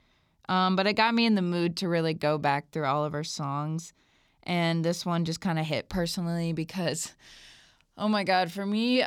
Um, but it got me in the mood to really go back through all of her songs, and this one just kind of hit personally because, oh my God, for me,